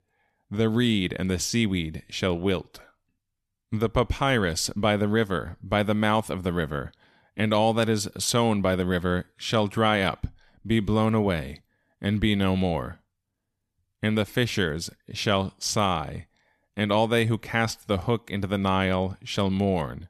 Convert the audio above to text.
The reed and the seaweed shall wilt. The papyrus by the river, by the mouth of the river, and all that is sown by the river shall dry up, be blown away, and be no more. And the fishers shall sigh, and all they who cast the hook into the Nile shall mourn,